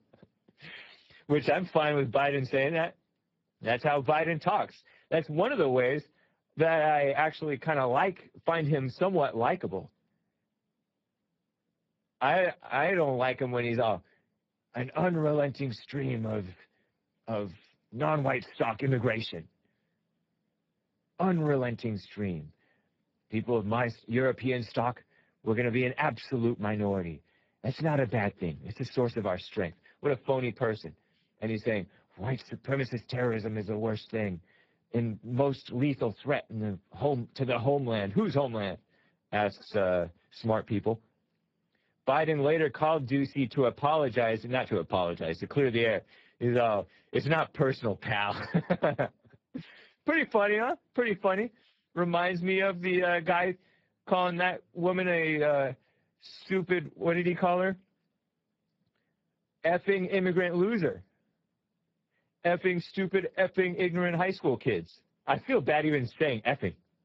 Which I'm fine with Biden saying that. That's how Biden talks. That's one of the ways that I actually kind of like, find him somewhat likable. I, I don't like him when he's all an unrelenting stream of, of non-white stock immigration. Unrelenting stream, people of my European stock, we're going to be an absolute minority. That's not a bad thing. It's a source of our strength. What a phony person! And he's saying white supremacist terrorism is the worst thing, and most lethal threat in the home to the homeland. Whose homeland? Asks uh, smart people. Biden later called Ducey to apologize, not to apologize, to clear the air. He's all, it's not personal, pal. pretty funny huh pretty funny reminds me of the uh, guy calling that woman a uh, stupid what did he call her effing immigrant loser effing stupid effing ignorant high school kids i feel bad even saying effing